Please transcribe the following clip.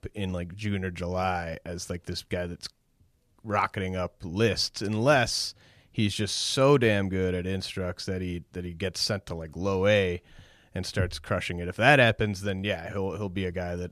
in like june or july as like this guy that's rocketing up lists unless he's just so damn good at instructs that he that he gets sent to like low a and starts crushing it. If that happens, then yeah, he'll he'll be a guy that